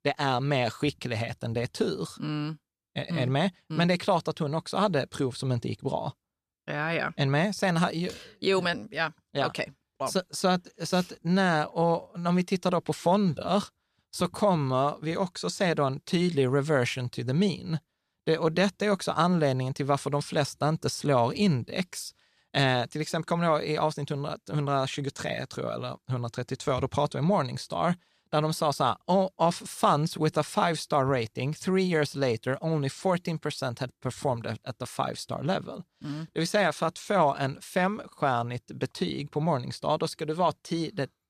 det är mer skicklighet än det är tur. Mm. Är, är du med? Mm. Men det är klart att hon också hade prov som inte gick bra. Ja, ja. Är du med? Sen här, ju. Jo men ja, ja. okej. Okay. Så, så, att, så att, nej, och när vi tittar då på fonder så kommer vi också se då en tydlig reversion to the mean. Det, och detta är också anledningen till varför de flesta inte slår index. Eh, till exempel kommer jag i avsnitt 100, 123 tror jag, eller 132, då pratar vi Morningstar. Ja, de sa så här, off funds with a five star rating, three years later, only 14 had performed at the five star level. Mm. Det vill säga för att få en femstjärnigt betyg på Morningstar, då ska du vara ti-